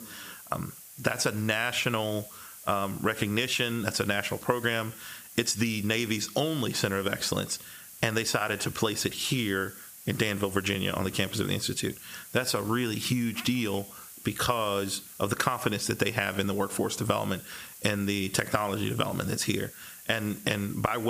Um, that's a national. Um, recognition. That's a national program. It's the Navy's only center of excellence, and they decided to place it here in Danville, Virginia, on the campus of the Institute. That's a really huge deal because of the confidence that they have in the workforce development and the technology development that's here. And and by